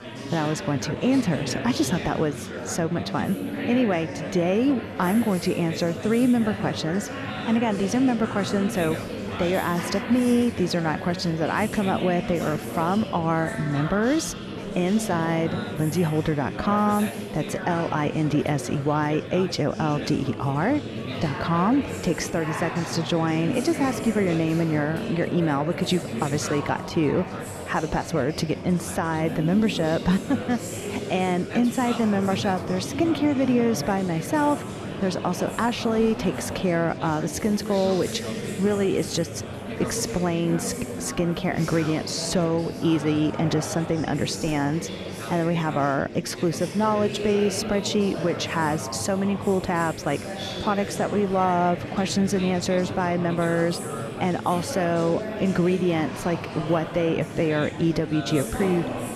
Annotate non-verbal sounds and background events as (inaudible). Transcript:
that I was going to answer. So I just thought that was so much fun. Anyway, today I'm going to answer three member questions. And again, these are member questions. So they are asked of me these are not questions that i've come up with they are from our members inside lindseyholder.com that's l-i-n-d-s-e-y-h-o-l-d-e-r.com it takes 30 seconds to join it just asks you for your name and your, your email because you've obviously got to have a password to get inside the membership (laughs) and inside the membership there's skincare videos by myself there's also ashley takes care of skin school which really it's just explains skincare ingredients so easy and just something that understands and then we have our exclusive knowledge base spreadsheet which has so many cool tabs like products that we love questions and answers by members and also ingredients like what they if they are EWG approved